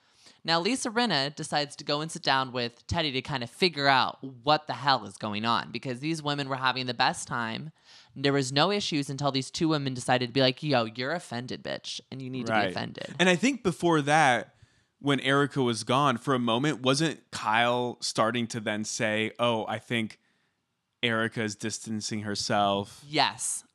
Now, Lisa Renna decides to go and sit down with Teddy to kind of figure out what the hell is going on because these women were having the best time. And there was no issues until these two women decided to be like, yo, you're offended, bitch, and you need right. to be offended. And I think before that, when Erica was gone for a moment, wasn't Kyle starting to then say, oh, I think Erica is distancing herself? Yes,